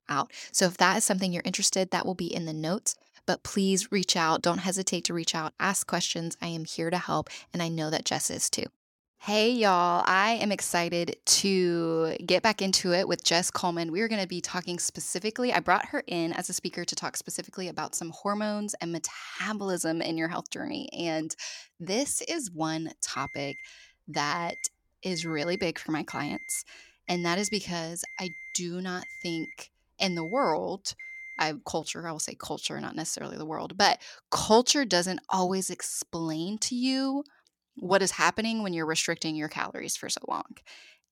out. So if that is something you're interested, that will be in the notes. But please reach out. Don't hesitate to reach out. Ask questions. I am here to help. And I know that Jess is too. Hey y'all. I am excited to get back into it with Jess Coleman. We are going to be talking specifically. I brought her in as a speaker to talk specifically about some hormones and metabolism in your health journey. And this is one topic that is really big for my clients and that is because i do not think in the world i culture i will say culture not necessarily the world but culture doesn't always explain to you what is happening when you're restricting your calories for so long